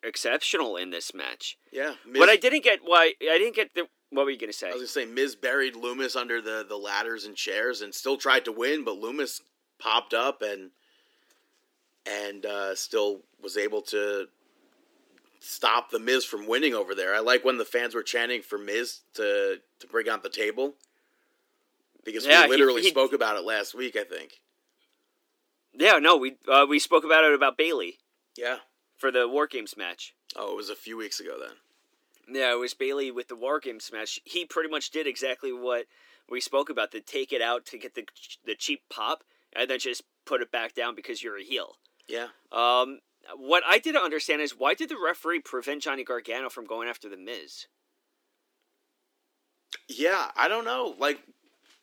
exceptional in this match. Yeah. Miz, but I didn't get why I didn't get the what were you gonna say? I was gonna say Miz buried Loomis under the the ladders and chairs and still tried to win, but Loomis popped up and and uh still was able to Stop the Miz from winning over there. I like when the fans were chanting for Miz to, to bring on the table because yeah, we literally he, he, spoke about it last week. I think. Yeah. No. We uh, we spoke about it about Bailey. Yeah. For the War Games match. Oh, it was a few weeks ago then. Yeah, it was Bailey with the War Games match. He pretty much did exactly what we spoke about to take it out to get the the cheap pop and then just put it back down because you're a heel. Yeah. Um. What I didn't understand is why did the referee prevent Johnny Gargano from going after the Miz? Yeah, I don't know. Like